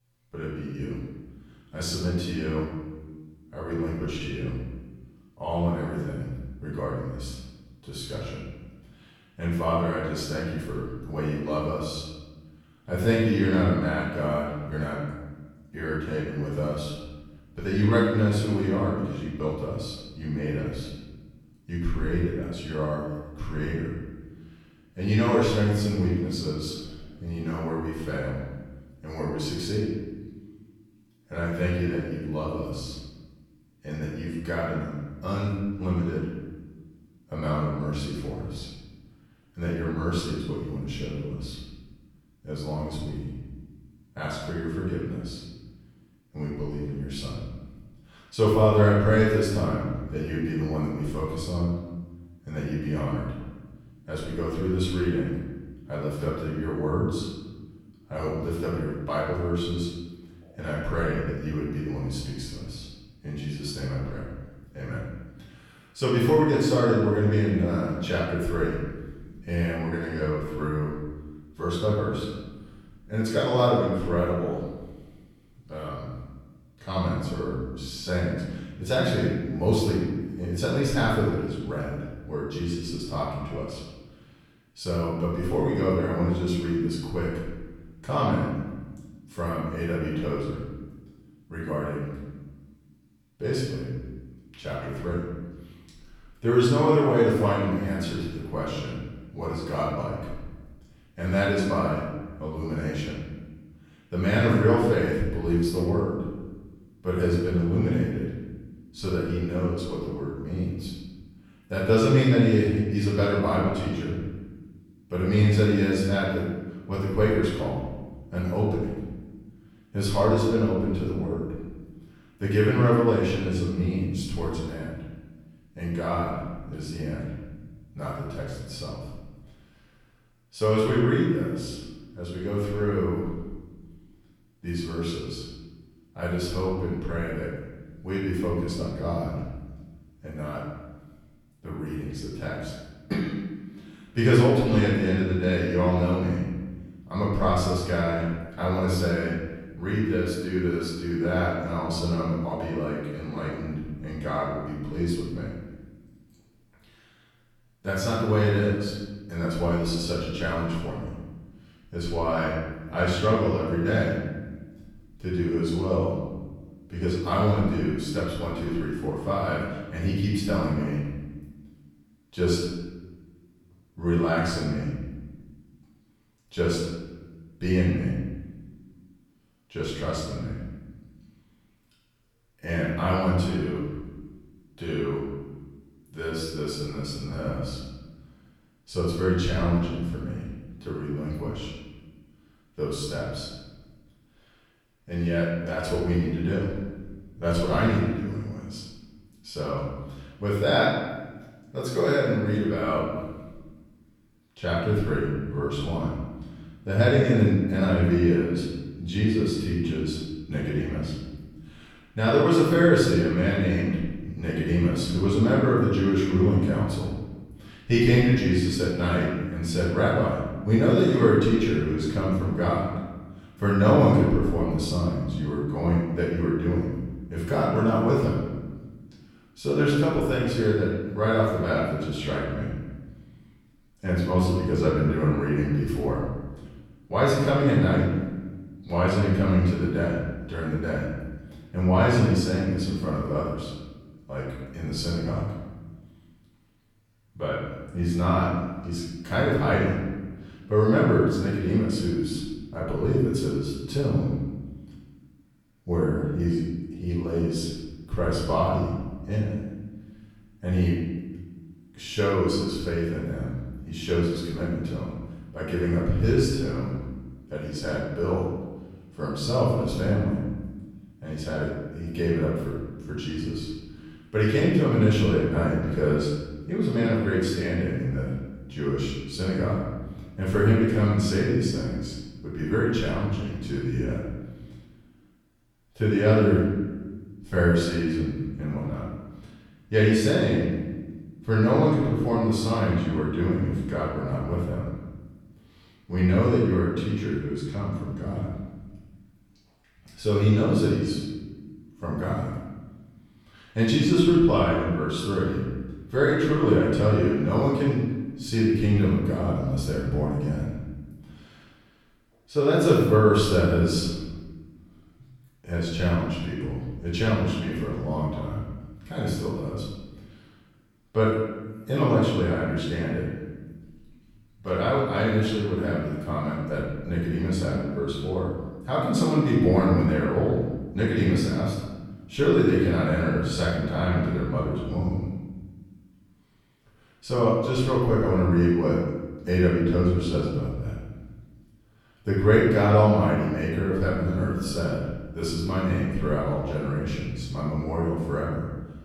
but it'd be you. I submit to you, I relinquish to you all and everything regarding this discussion. And Father, I just thank you for the way you love us. I thank you, you're not a mad God, you're not irritated with us, but that you recognize who we are because you built us, you made us, you created us, you're our creator. And you know our strengths and weaknesses, and you know where we fail and where we succeed. And I thank you that you love us and that you've got an unlimited amount of mercy for us, and that your mercy is what you want to show to us as long as we ask for your forgiveness and we believe in your Son. So, Father, I pray at this time that you would be the one that we focus on and that you'd be honored. As we go through this reading, I lift up the, your words. I lift up your Bible verses. And I pray that you would be the one who speaks to us. In Jesus' name I pray. Amen. So before we get started, we're going to be in uh, chapter three. And we're going to go through verse by verse. And it's got a lot of incredible um, comments or sayings. It's actually mostly, it's at least half of it is read, where Jesus is talking to us. So, but before we go there, I want to just read this quick comment from A.W. Tozer regarding basically chapter 3. There is no other way to find an answer to the question, what is God like? And that is by illumination. The man of real faith believes the word but has been illuminated so that he knows what the word means. That doesn't mean that he he's a better Bible teacher. But it means that he has had the, what the Quakers call an opening. His heart has been opened to the Word. The given revelation is a means towards an end, and God is the end, not the text itself. So as we read this, as we go through these verses, I just hope and pray that we'd be focused on God and not the readings, the text. Because ultimately, at the end of the day, you all know me. I'm a process guy. I want to say, read this, do this, do that, and all of a sudden I'm, I'll be like enlightened and God will be pleased with me. That's not the way it is. And that's why this is such a challenge for me. It's why I struggle every day to do His will because I want to do steps one, two, three, four, five. And He keeps telling me, just. Relax in me, just be in me, just trust in me. And I want to do this, this, and this, and this. So it's very challenging for me to relinquish those steps. And yet, that's what we need to do. That's what I need to do, anyways. So, with that, let's go ahead and read about. Chapter 3 verse 1. The heading in the NIV is Jesus teaches Nicodemus. Now there was a Pharisee a man named Nicodemus who was a member of the Jewish ruling council. He came to Jesus at night and said, "Rabbi, we know that you are a teacher who has come from God, for no one could perform the signs you are going that you are doing if God were not with him." So there's a couple things here that right off the bat that just strike me and it's mostly because i've been doing reading before. why is he coming at night? why isn't he coming to the day, during the day? and why isn't he saying this in front of others, like in the synagogue? but he's not. he's kind of hiding. but remember, it's nicodemus who's, i believe it's his tomb, where he's, he lays christ's body in it. and he shows his faith in him. He shows his commitment to him by giving up his tomb that he's had built for himself and his family, and he's had it. He gave it up for for Jesus, but he came to him initially at night because he was a man of great standing in the Jewish synagogue, and for him to come and say these things would be very challenging to the uh, to the other Pharisees and and whatnot. Yet he's saying for no one could perform the signs you are doing if god were not with him we know that you are a teacher who has come from god so he knows that he's from god and jesus replied in verse 3 very truly i tell you no one can see the kingdom of god unless they are born again so that's a verse that has has challenged people it challenged me for a long time kind of still does but intellectually, I understand it. But I, I initially would have the comment that Nicodemus had in verse 4. How can someone be born when they are old? Nicodemus asked. Surely they cannot enter a second time into their mother's womb. So, just real quick, I want to read what A.W. Tozer says about that. The great God Almighty, maker of heaven and earth, said, This is my name throughout all generations, my memorial forever.